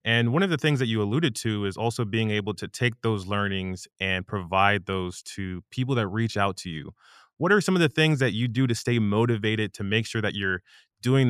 And one of the things that you alluded to is also being able to take those learnings and provide those to people that reach out to you. What are some of the things that you do to stay motivated to make sure that you're doing